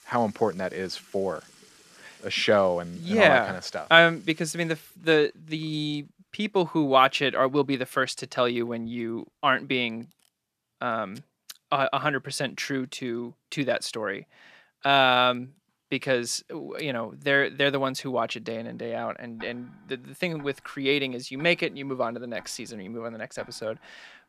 how important that is for a show and, and yeah. all that kind of stuff. Um, because I mean the the the people who watch it are, will be the first to tell you when you aren't being um, 100% true to to that story um, because you know they're they're the ones who watch it day in and day out and and the, the thing with creating is you make it and you move on to the next season or you move on to the next episode